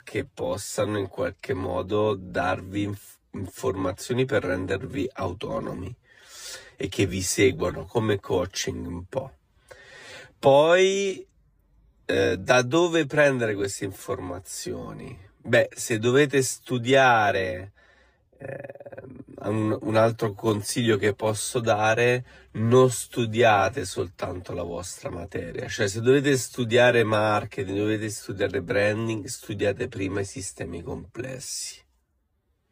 che possano in qualche modo darvi informazioni per rendervi autonomi e che vi seguano come coaching un po'. Poi eh, da dove prendere queste informazioni? Beh, se dovete studiare, eh, un, un altro consiglio che posso dare, non studiate soltanto la vostra materia, cioè se dovete studiare marketing, dovete studiare branding, studiate prima i sistemi complessi.